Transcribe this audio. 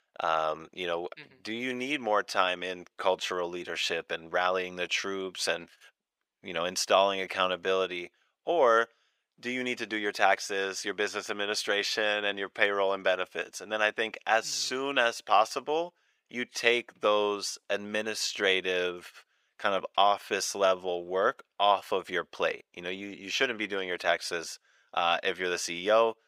um, you know mm-hmm. do you need more time in cultural leadership and rallying the troops and you know installing accountability or do you need to do your taxes your business administration and your payroll and benefits and then i think as mm-hmm. soon as possible you take those administrative kind of office level work off of your plate you know you, you shouldn't be doing your taxes uh, if you're the ceo